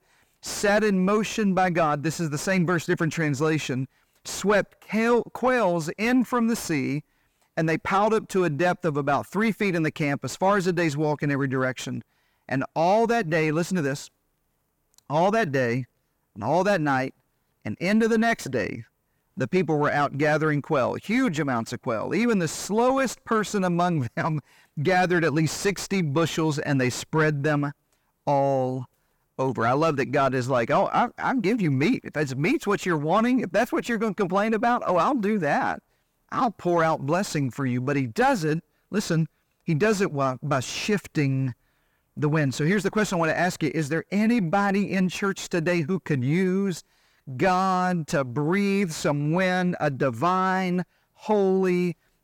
set in motion by God, this is the same verse, different translation, swept quails in from the sea, and they piled up to a depth of about three feet in the camp, as far as a day's walk in every direction. And all that day, listen to this all that day and all that night, and into the next day, the people were out gathering quail. Huge amounts of quail. Even the slowest person among them gathered at least sixty bushels, and they spread them all over. I love that God is like, "Oh, I'll give you meat. If that's meat's what you're wanting, if that's what you're going to complain about, oh, I'll do that. I'll pour out blessing for you." But He does it. Listen, He does it by shifting the wind. So here's the question I want to ask you: Is there anybody in church today who can use? god to breathe some wind a divine holy